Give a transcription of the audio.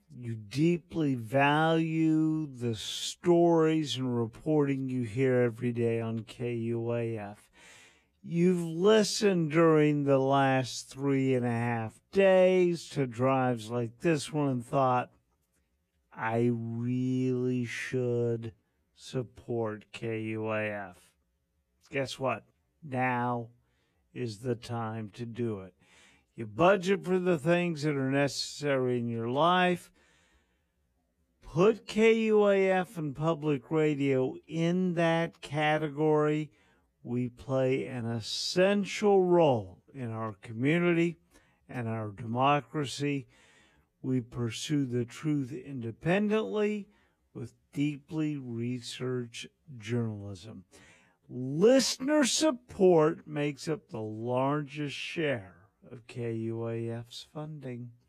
You deeply value the stories and reporting you hear every day on KUAF. You've listened during the last three and a half days to drives like this one and thought, I really should support KUAF. Guess what? Now is the time to do it. You budget for the things that are necessary in your life, put KUAF and public radio in that category. We play an essential role in our community and our democracy. We pursue the truth independently with deeply researched journalism. Listener support makes up the largest share of KUAF's funding.